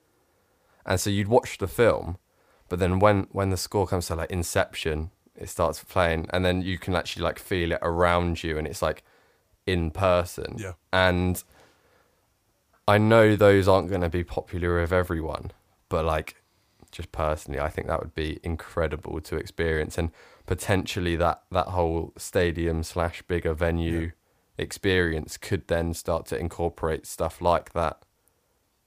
And so you'd watch the film, but then when when the score comes to like Inception, it starts playing and then you can actually like feel it around you and it's like in person yeah. and i know those aren't going to be popular with everyone but like just personally i think that would be incredible to experience and potentially that that whole stadium slash bigger venue yeah. experience could then start to incorporate stuff like that